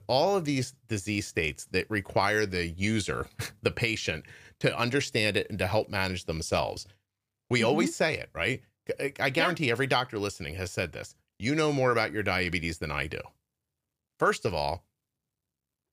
all of these disease states that require the user, the patient to understand it and to help manage themselves. We mm-hmm. always say it, right? I guarantee yeah. every doctor listening has said this. You know more about your diabetes than I do. First of all,